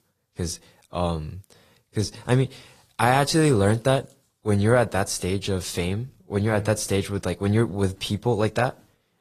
um because i mean i actually learned that when you're at that stage of fame when you're at that stage with like when you're with people like that